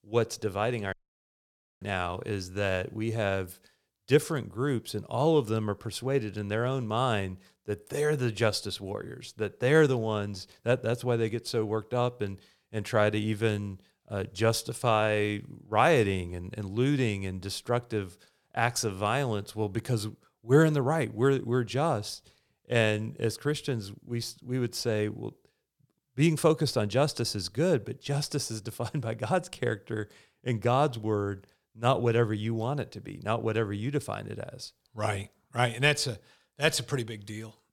what's dividing our right now is that we have different groups and all of them are persuaded in their own mind that they're the justice warriors that they're the ones that that's why they get so worked up and and try to even uh, justify rioting and, and looting and destructive acts of violence well because we're in the right we're, we're just and as Christians we, we would say well, being focused on justice is good, but justice is defined by God's character and God's word, not whatever you want it to be, not whatever you define it as. Right, right, and that's a that's a pretty big deal.